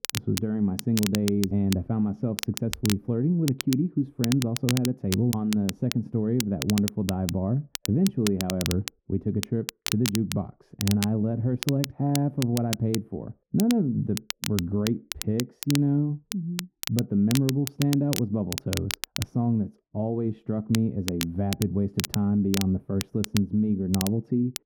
This was during my single days, and I found myself successfully flirting with a cutie whose friends also had a table on the second story of that wonderful dive bar. Eventually, however, we took a trip to the jukebox and I let her select half of what I paid for. None of the were great picks, you know, mm-hmm. but the memorable standout was Bubble Toes, a song that's always struck me as a vapid waste of time beyond the first listen's meager novelty.